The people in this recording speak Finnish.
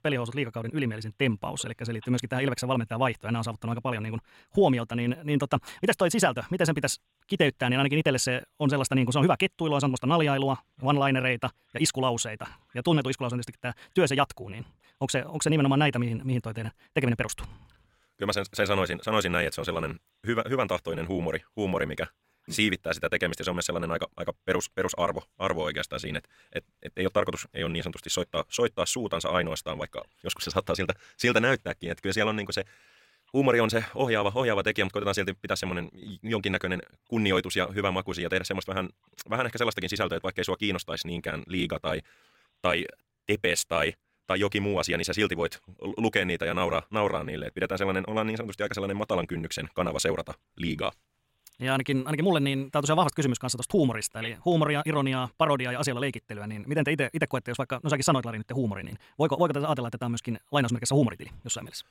pelihousut liikakauden ylimielisen tempaus? Eli se liittyy myöskin tähän Ilveksen valmentajan vaihtoon, ja nämä on saavuttanut aika paljon niin kuin huomiota. Niin, niin tota, mitäs toi sisältö, miten sen pitäisi kiteyttää, niin ainakin itselle se on sellaista, niin kuin, se on hyvä kettuilua, se on naljailua, one ja iskulauseita. Ja tunnetu iskulaus on tietysti, että tämä työ se jatkuu, niin Onko se, onko se, nimenomaan näitä, mihin, mihin toi tekeminen perustuu? Kyllä mä sen, sen, sanoisin, sanoisin näin, että se on sellainen hyvä, hyvän tahtoinen huumori, huumori, mikä siivittää sitä tekemistä. Ja se on myös sellainen aika, aika perus, perusarvo arvo oikeastaan siinä, että, että, että, ei ole tarkoitus ei ole niin sanotusti soittaa, soittaa, suutansa ainoastaan, vaikka joskus se saattaa siltä, siltä näyttääkin. Että kyllä siellä on niin se, huumori on se ohjaava, ohjaava tekijä, mutta koitetaan silti pitää semmoinen jonkinnäköinen kunnioitus ja hyvä siihen ja tehdä semmoista vähän, vähän, ehkä sellaistakin sisältöä, että vaikka ei sua kiinnostaisi niinkään liiga tai, tai tepes tai tai jokin muu asia, niin sä silti voit lukea niitä ja nauraa, nauraa niille. Et pidetään sellainen, ollaan niin sanotusti aika sellainen matalan kynnyksen kanava seurata liigaa. Ja ainakin, ainakin, mulle, niin tämä on tosiaan vahvasti kysymys kanssa tuosta huumorista, eli huumoria, ironiaa, parodiaa ja asioilla leikittelyä, niin miten te ite, ite koette, jos vaikka, no säkin sanoit Lari nyt te huumori, niin voiko, voiko tässä ajatella, että tämä on myöskin lainausmerkeissä huumoritili jossain mielessä?